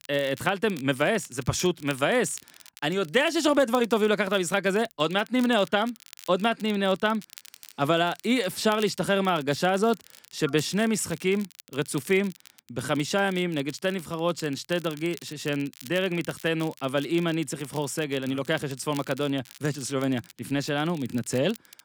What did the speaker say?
אה, התחלתם מבאס, זה פשוט מבאס. אני יודע שיש הרבה דברים טובים לקחת במשחק הזה, עוד מעט נמנה אותם, עוד מעט נמנה אותם, אבל אי אפשר להשתחרר מההרגשה הזאת, שבשני משחקים רצופים, בחמישה ימים, נגד שתי נבחרות שהן שתי דרגי, שהן דרג מתחתנו, אבל אם אני צריך לבחור סגל, אני לוקח את צפון מקדוניה ואת סלובניה לפני שלנו, מתנצל,